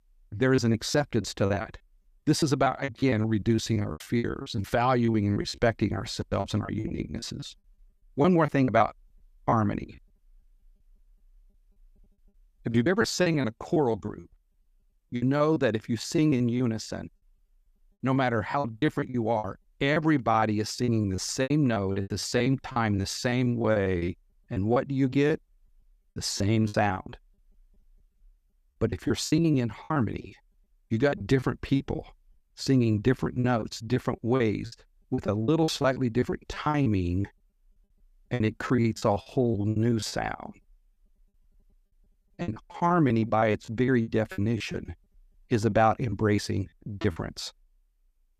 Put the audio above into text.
there is an acceptance to that this is about again reducing our fears and valuing and respecting ourselves and our uniquenesses one more thing about harmony if you've ever sang in a choral group you know that if you sing in unison, no matter how different you are, everybody is singing the same note at the same time, the same way. And what do you get? The same sound. But if you're singing in harmony, you got different people singing different notes, different ways, with a little slightly different timing, and it creates a whole new sound. And harmony, by its very definition, is about embracing difference.